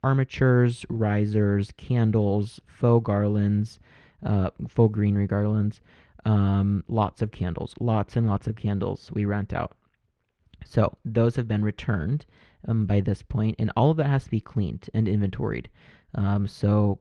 armatures, risers, candles, faux garlands, uh, faux greenery garlands, um, lots of candles, lots and lots of candles. We rent out. So those have been returned um, by this point, and all of that has to be cleaned and inventoried. Um, so